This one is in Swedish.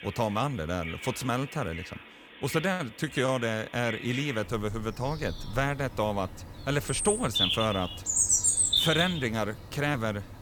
och ta mig an det där, fått smälta det. Liksom. och Så där tycker jag det är i livet överhuvudtaget, värdet av att, eller förståelsen för att förändringar kräver